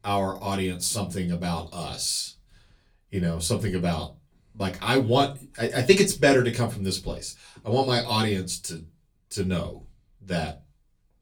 our audience something about us you know something about like i want I, I think it's better to come from this place i want my audience to to know that